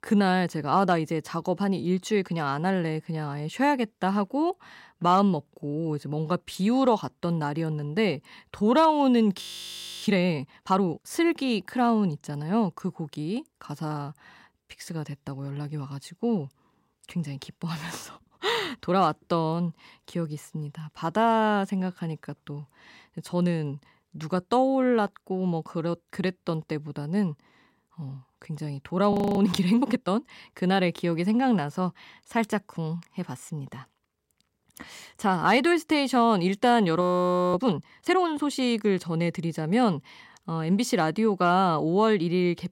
그날 제가, 아, 나 이제 작업하니 일주일 그냥 안 할래. 그냥 아예 쉬어야겠다 하고 마음 먹고 이제 뭔가 비우러 갔던 날이었는데 돌아오는 길에 바로 슬기 크라운 있잖아요. 그 곡이 가사 픽스가 됐다고 연락이 와가지고 굉장히 기뻐하면서 돌아왔던 기억이 있습니다. 바다 생각하니까 또 저는 누가 떠올랐고 뭐 그렇, 그랬던 때보다는 어, 굉장히 돌아오는 길에 행복했던 그날의 기억이 생각나서 살짝 쿵 해봤습니다. 자, 아이돌 스테이션, 일단 여러분, 새로운 소식을 전해드리자면, 어, MBC 라디오가 5월 1일